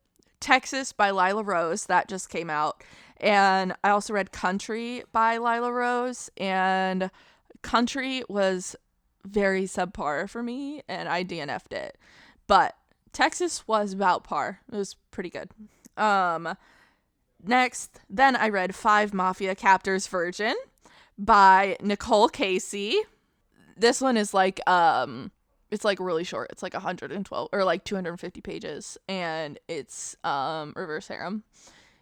texas by lila rose that just came out and i also read country by lila rose and country was very subpar for me and i dnf'd it but texas was about par it was pretty good um next then i read five mafia captors virgin by nicole casey this one is like um it's like really short. It's like hundred and twelve or like two hundred and fifty pages. And it's um reverse harem.